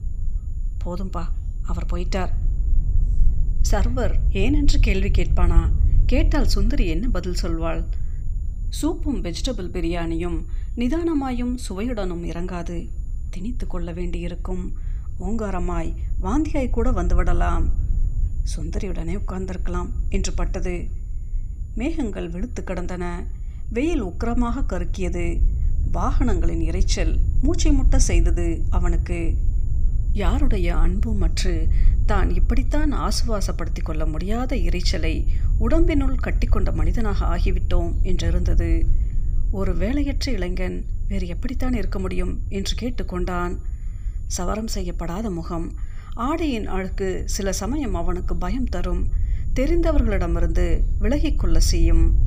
போதும்பா அவர் போயிட்டார் சர்வர் ஏனென்று கேள்வி கேட்பானா கேட்டால் சுந்தரி என்ன பதில் சொல்வாள் சூப்பும் வெஜிடபிள் பிரியாணியும் நிதானமாயும் சுவையுடனும் இறங்காது திணித்து கொள்ள வேண்டியிருக்கும் ஓங்காரமாய் கூட வந்துவிடலாம் சுந்தரியுடனே உட்கார்ந்திருக்கலாம் என்று பட்டது மேகங்கள் விழுத்து கிடந்தன வெயில் உக்கிரமாக கருக்கியது வாகனங்களின் இறைச்சல் மூச்சை முட்ட செய்தது அவனுக்கு யாருடைய அன்பு மற்று தான் இப்படித்தான் ஆசுவாசப்படுத்திக் கொள்ள முடியாத இறைச்சலை உடம்பினுள் கட்டிக்கொண்ட கொண்ட மனிதனாக ஆகிவிட்டோம் என்றிருந்தது ஒரு வேலையற்ற இளைஞன் வேறு எப்படித்தான் இருக்க முடியும் என்று கேட்டுக்கொண்டான் சவரம் செய்யப்படாத முகம் ஆடையின் அழுக்கு சில சமயம் அவனுக்கு பயம் தரும் தெரிந்தவர்களிடமிருந்து விலகிக் கொள்ள செய்யும்